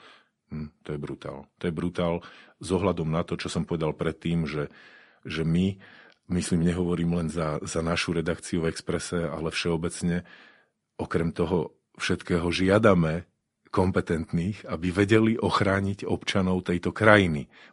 to je brutál. To je brutál z ohľadom na to, čo som povedal predtým, že, že my, myslím, nehovorím len za, za našu redakciu v Exprese, ale všeobecne okrem toho všetkého žiadame kompetentných, aby vedeli ochrániť občanov tejto krajiny.